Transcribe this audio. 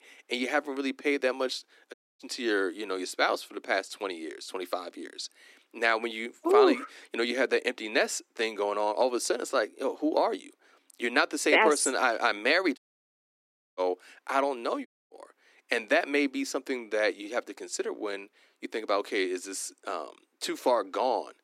and you haven't really paid that much attention to your you know your spouse for the past twenty years, twenty five years. Now, when you Ooh. finally you know you have that empty nest thing going on, all of a sudden it's like, oh, who are you? You're not the same yes. person I, I married 25 I don't know you anymore. And that may be something that you have to consider when you think about okay, is this um, too far gone